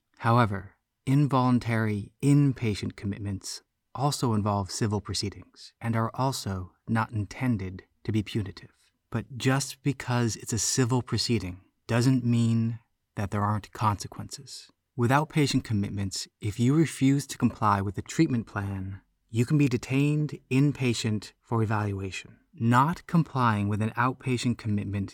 However, involuntary inpatient commitments, also involve civil proceedings and are also not intended to be punitive. But just because it's a civil proceeding doesn't mean that there aren't consequences. Without outpatient commitments, if you refuse to comply with a treatment plan, you can be detained inpatient for evaluation. Not complying with an outpatient commitment